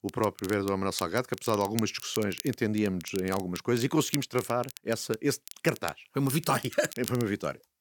o próprio Vero Salgado, que apesar de algumas discussões, entendíamos em algumas coisas, e conseguimos travar esse cartaz. Foi uma vitória. Foi uma vitória.